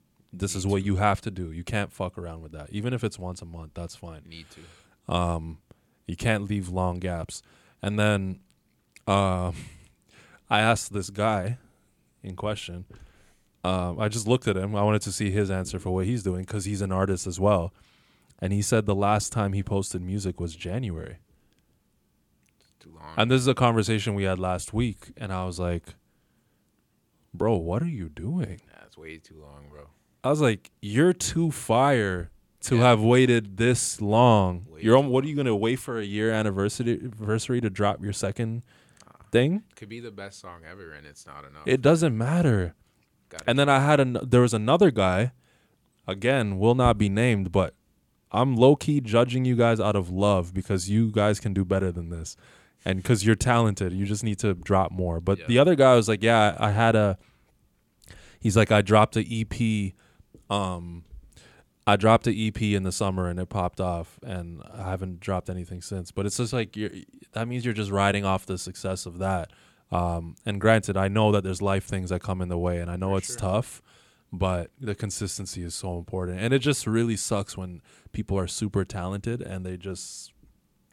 This you is what to. you have to do. You can't fuck around with that. Even if it's once a month, that's fine. You need to. Um, you can't leave long gaps. And then, uh, I asked this guy in question. Um, I just looked at him. I wanted to see his answer for what he's doing cuz he's an artist as well. And he said the last time he posted music was January. It's too long. And this man. is a conversation we had last week and I was like, "Bro, what are you doing? That's nah, way too long, bro." I was like, "You're too fire to yeah, have waited this long. Wait You're what are you going to wait for a year anniversary anniversary to drop your second Thing. Could be the best song ever, and it's not enough. It doesn't matter. Gotta and then I had an, there was another guy, again, will not be named, but I'm low key judging you guys out of love because you guys can do better than this. And because you're talented, you just need to drop more. But yeah. the other guy was like, Yeah, I had a, he's like, I dropped an EP. Um, I dropped an EP in the summer and it popped off, and I haven't dropped anything since. But it's just like you're, that means you're just riding off the success of that. Um, and granted, I know that there's life things that come in the way, and I know For it's sure. tough, but the consistency is so important. And it just really sucks when people are super talented and they just